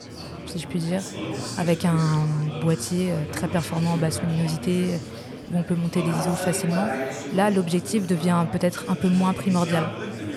si je puis dire, avec un boîtier très performant en basse luminosité, où on peut monter les ISO facilement. Là, l'objectif devient peut-être un peu moins primordial.